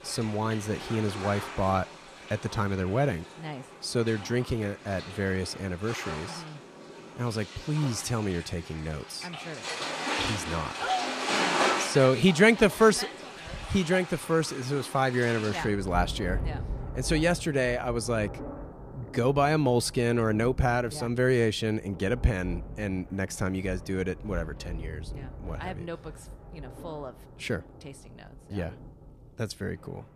some wines that he and his wife bought at the time of their wedding nice so they're drinking it at various anniversaries mm-hmm. And I was like, "Please tell me you're taking notes." I'm sure they are. He's not. Oh, interesting. So well, I mean, he drank yeah, the first. Mental notes. He drank the first. So it was five year anniversary. Yeah. It was last year. Yeah. And so yesterday, I was like, "Go buy a moleskin or a notepad of yeah. some variation, and get a pen. And next time you guys do it at whatever ten years, and yeah." What I have, have notebooks, you. you know, full of sure tasting notes. Yeah. yeah, that's very cool. The